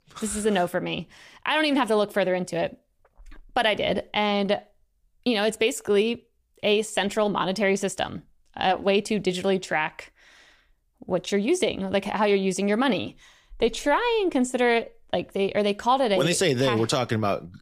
this is a no for me. I don't even have to look further into it, but I did. And, you know, it's basically a central monetary system, a way to digitally track what you're using, like how you're using your money. They try and consider it like they, or they called it a When di- they say they, ha- we're talking about